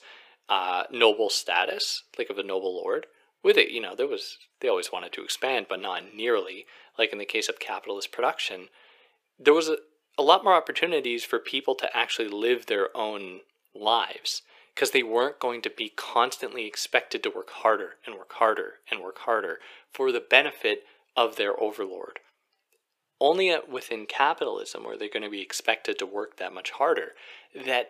uh, noble status, like of a noble lord. With it, you know, there was they always wanted to expand, but not nearly like in the case of capitalist production. There was a, a lot more opportunities for people to actually live their own lives. They weren't going to be constantly expected to work harder and work harder and work harder for the benefit of their overlord. Only within capitalism, where they're going to be expected to work that much harder, that